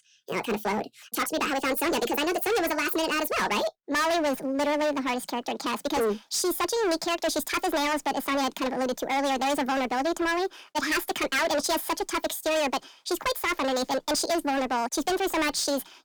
you know it kind of flowed talk to me about how we found sonia because i know that sonia was a last minute ad as well right molly was literally the hardest character in cast because mm. she's such a unique character she's tough as nails but as sonia had kind of alluded to earlier there is a vulnerability to molly that has to come out and she has such a tough exterior but she's quite soft underneath and and she is vulnerable she's been through so much she's